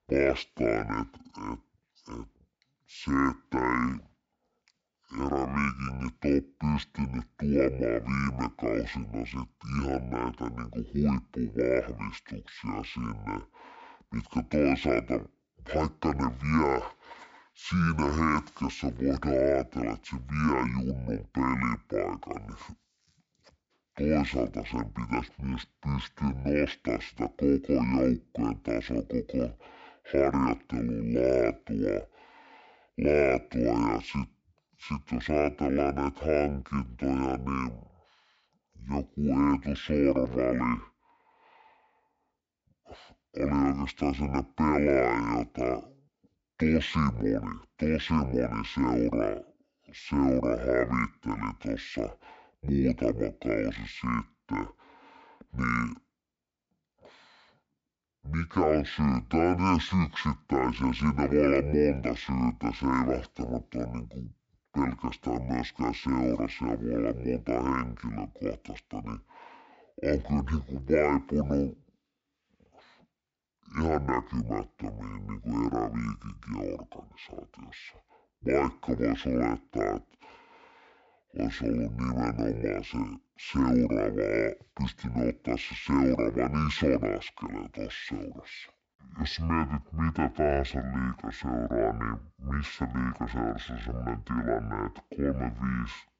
vastaan et, et, et se, että ei eräviikingit ole pystynyt tuomaan viime kausina sit ihan näitä niin kuin huippuvahvistuksia sinne, mitkä toisaalta, vaikka ne vie siinä hetkessä, voidaan ajatella, että se vie junnun pelipaikan, niin toisaalta sen pitäisi myös pystyä nostamaan sitä koko joukkojen tasoa, koko harjoittelun laatua, laatua. ja sitten sit jos ajatellaan näitä hankintoja, niin joku Eetu Sorvali oli oikeastaan sellainen pelaaja, jota tosi moni, tosi moni seura, seura, havitteli tuossa muutama kausi sitten, niin mikä on syy? Tämä on siis yksittäisiä, siinä voi olla monta syytä, se ei välttämättä ole niin kuin pelkästään myöskään seurasia, voi olla monta henkilökohtaista, niin on kyllä niin kuin vaipunut ihan näkymättömiin niin kuin erä organisaatiossa. Vaikka voisi olettaa, että olisi ollut nimenomaan se seuraava, pystynyt ottaa se seuraavan ison askeleen tuossa seurassa. Jos mietit mitä tahansa liikaseuraa, niin missä liikaseurassa on sellainen tilanne,